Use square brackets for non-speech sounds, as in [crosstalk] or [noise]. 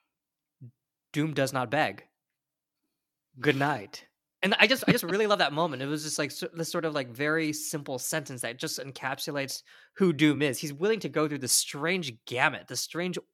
doom does not beg good night and i just i just really [laughs] love that moment it was just like so, this sort of like very simple sentence that just encapsulates who doom is he's willing to go through the strange gamut the strange